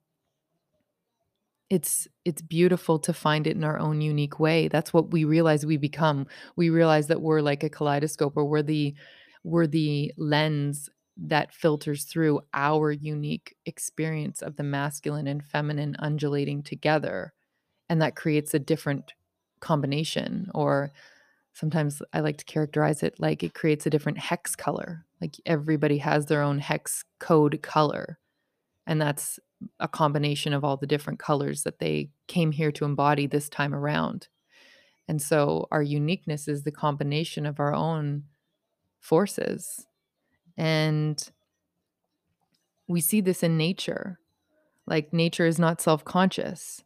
it's it's beautiful to find it in our own unique way. That's what we realize we become. We realize that we're like a kaleidoscope, or we're the we're the lens. That filters through our unique experience of the masculine and feminine undulating together, and that creates a different combination. Or sometimes I like to characterize it like it creates a different hex color, like everybody has their own hex code color, and that's a combination of all the different colors that they came here to embody this time around. And so, our uniqueness is the combination of our own forces. And we see this in nature. Like nature is not self conscious.